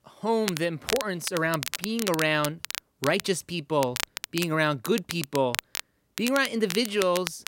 home the importance around being around righteous people, being around good people, being around individuals